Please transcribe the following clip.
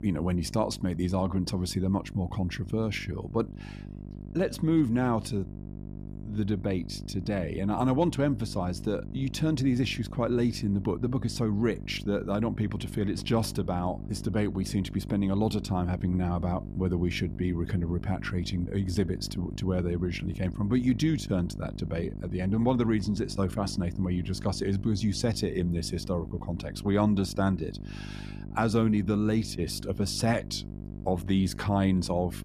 you know, when he starts to make these arguments, obviously, they're much more controversial. But let's move now to. The debate today. And, and I want to emphasize that you turn to these issues quite late in the book. The book is so rich that I don't want people to feel it's just about this debate we seem to be spending a lot of time having now about whether we should be re- kind of repatriating exhibits to, to where they originally came from. But you do turn to that debate at the end. And one of the reasons it's so fascinating where you discuss it is because you set it in this historical context. We understand it as only the latest of a set of these kinds of